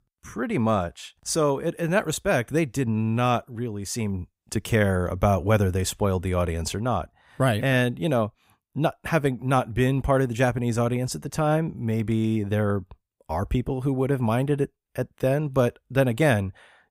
Pretty much. So, in, in that respect, they did not really seem to care about whether they spoiled the audience or not. Right. And you know, not having not been part of the Japanese audience at the time, maybe there are people who would have minded it at then. But then again,